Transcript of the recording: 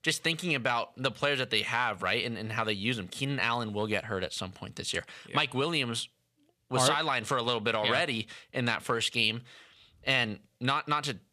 just thinking about the players that they have, right, and, and how they use them, Keenan Allen will get hurt at some point this year. Yeah. Mike Williams was sidelined for a little bit already yeah. in that first game, and not, not to,